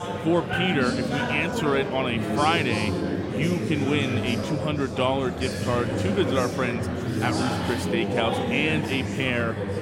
for Peter. If we answer it on a Friday. You can win a two hundred dollar gift card to visit our friends at Roost Chris Steakhouse and a pair